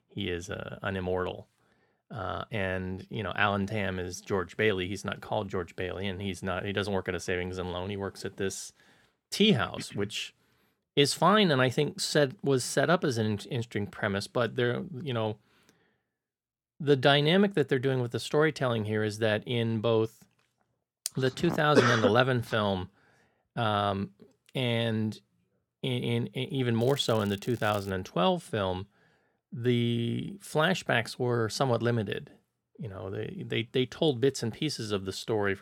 he is a, an immortal. Uh, and you know Alan Tam is George Bailey. He's not called George Bailey, and he's not. He doesn't work at a savings and loan. He works at this. Tea house, which is fine, and I think said was set up as an interesting premise, but they you know, the dynamic that they're doing with the storytelling here is that in both the 2011 film, um, and in, in, in even more so in the 2012 film, the flashbacks were somewhat limited, you know, they they they told bits and pieces of the story